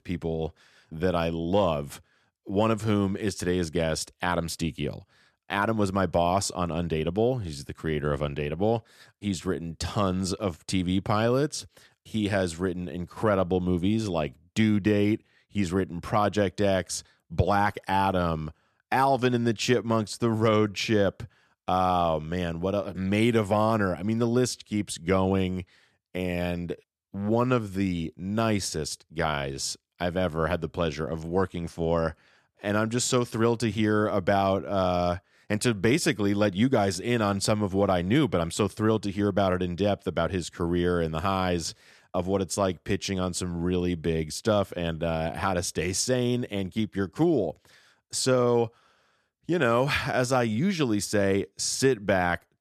people that I love, one of whom is today's guest, Adam Stekiel. Adam was my boss on Undateable. He's the creator of Undateable. He's written tons of TV pilots, he has written incredible movies like Due Date. He's written Project X, Black Adam, Alvin and the Chipmunks, The Road Chip. Oh man, what a Maid of Honor. I mean, the list keeps going and one of the nicest guys I've ever had the pleasure of working for. And I'm just so thrilled to hear about uh and to basically let you guys in on some of what I knew, but I'm so thrilled to hear about it in depth about his career and the highs. Of what it's like pitching on some really big stuff and uh how to stay sane and keep your cool. So, you know, as I usually say, sit back,